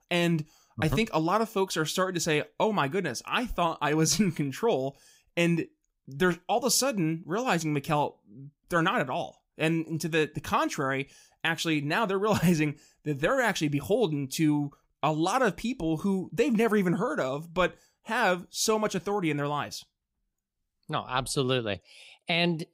And uh-huh. I think a lot of folks are starting to say, oh my goodness, I thought I was in control. And they're all of a sudden realizing, Mikkel, they're not at all. And to the, the contrary, actually, now they're realizing that they're actually beholden to a lot of people who they've never even heard of, but have so much authority in their lives. No, absolutely. And